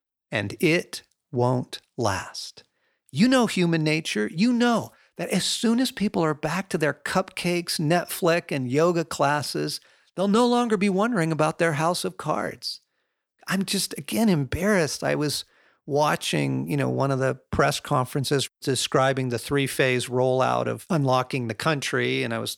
and it won't last you know human nature you know that as soon as people are back to their cupcakes netflix and yoga classes they'll no longer be wondering about their house of cards i'm just again embarrassed i was watching you know one of the press conferences describing the three phase rollout of unlocking the country and i was